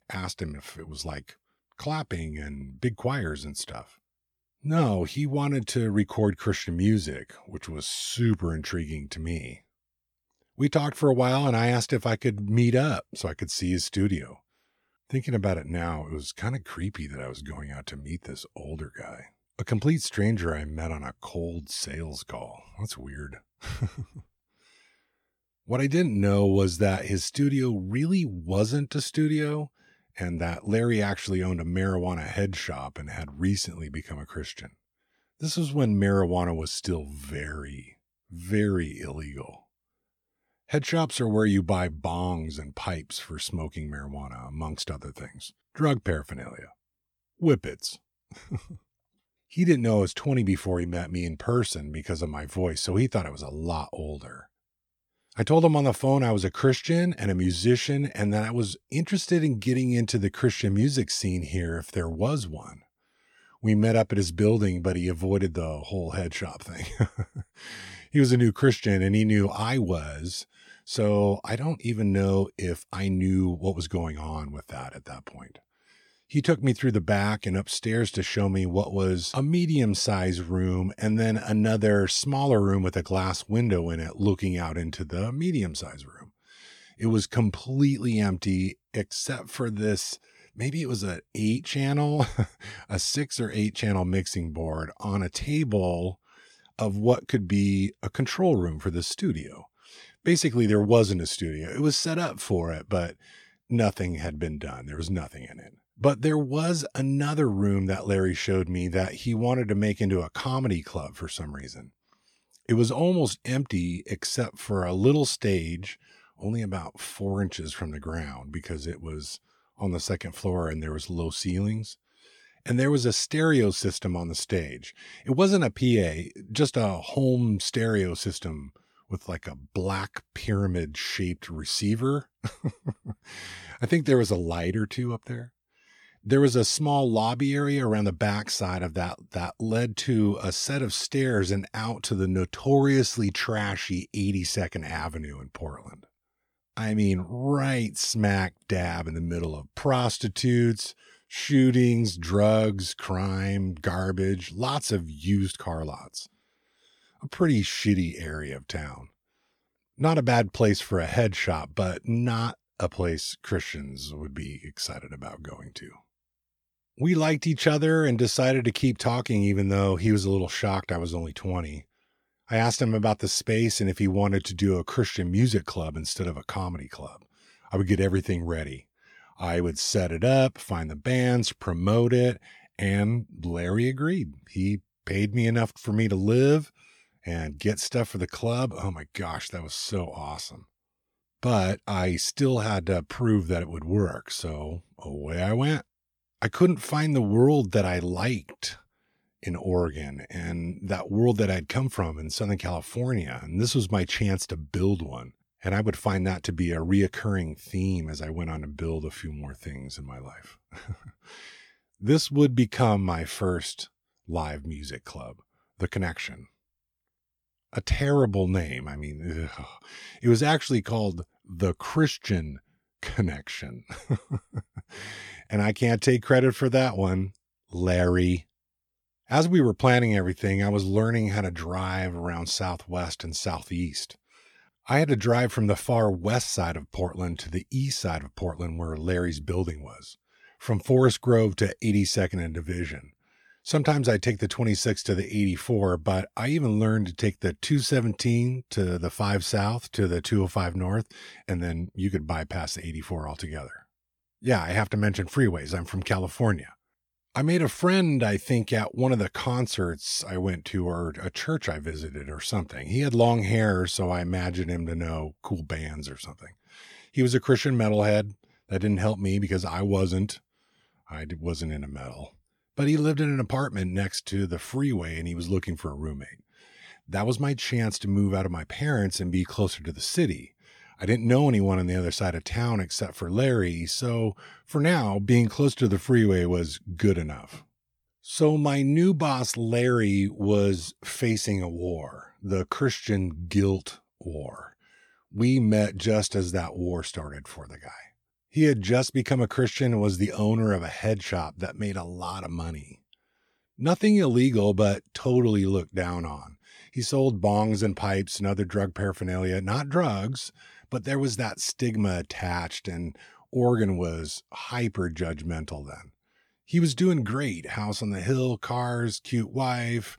asked him if it was like clapping and big choirs and stuff. No, he wanted to record Christian music, which was super intriguing to me. We talked for a while, and I asked if I could meet up so I could see his studio. Thinking about it now, it was kind of creepy that I was going out to meet this older guy, a complete stranger I met on a cold sales call. That's weird. What I didn't know was that his studio really wasn't a studio, and that Larry actually owned a marijuana head shop and had recently become a Christian. This was when marijuana was still very, very illegal. Head shops are where you buy bongs and pipes for smoking marijuana, amongst other things drug paraphernalia, whippets. he didn't know I was 20 before he met me in person because of my voice, so he thought I was a lot older. I told him on the phone I was a Christian and a musician and that I was interested in getting into the Christian music scene here if there was one. We met up at his building, but he avoided the whole head shop thing. he was a new Christian and he knew I was. So I don't even know if I knew what was going on with that at that point. He took me through the back and upstairs to show me what was a medium sized room and then another smaller room with a glass window in it looking out into the medium sized room. It was completely empty except for this maybe it was an eight channel, a six or eight channel mixing board on a table of what could be a control room for the studio. Basically, there wasn't a studio, it was set up for it, but. Nothing had been done. There was nothing in it. But there was another room that Larry showed me that he wanted to make into a comedy club for some reason. It was almost empty except for a little stage, only about four inches from the ground because it was on the second floor and there was low ceilings. And there was a stereo system on the stage. It wasn't a PA, just a home stereo system with like a black pyramid shaped receiver. I think there was a light or two up there. There was a small lobby area around the back side of that that led to a set of stairs and out to the notoriously trashy 82nd Avenue in Portland. I mean right smack dab in the middle of prostitutes, shootings, drugs, crime, garbage, lots of used car lots a pretty shitty area of town not a bad place for a head shop but not a place christians would be excited about going to. we liked each other and decided to keep talking even though he was a little shocked i was only twenty i asked him about the space and if he wanted to do a christian music club instead of a comedy club i would get everything ready i would set it up find the bands promote it and larry agreed he paid me enough for me to live. And get stuff for the club. Oh my gosh, that was so awesome. But I still had to prove that it would work. So away I went. I couldn't find the world that I liked in Oregon and that world that I'd come from in Southern California. And this was my chance to build one. And I would find that to be a reoccurring theme as I went on to build a few more things in my life. this would become my first live music club, The Connection. A terrible name. I mean, ugh. it was actually called the Christian Connection. and I can't take credit for that one, Larry. As we were planning everything, I was learning how to drive around Southwest and Southeast. I had to drive from the far west side of Portland to the east side of Portland, where Larry's building was, from Forest Grove to 82nd and Division. Sometimes I take the 26 to the 84, but I even learned to take the 217 to the 5 South to the 205 North, and then you could bypass the 84 altogether. Yeah, I have to mention freeways. I'm from California. I made a friend, I think, at one of the concerts I went to or a church I visited or something. He had long hair, so I imagined him to know cool bands or something. He was a Christian metalhead. That didn't help me because I wasn't. I wasn't in a metal. But he lived in an apartment next to the freeway and he was looking for a roommate. That was my chance to move out of my parents and be closer to the city. I didn't know anyone on the other side of town except for Larry. So for now, being close to the freeway was good enough. So my new boss, Larry, was facing a war, the Christian guilt war. We met just as that war started for the guy. He had just become a Christian and was the owner of a head shop that made a lot of money. Nothing illegal, but totally looked down on. He sold bongs and pipes and other drug paraphernalia, not drugs, but there was that stigma attached, and Oregon was hyper judgmental then. He was doing great house on the hill, cars, cute wife.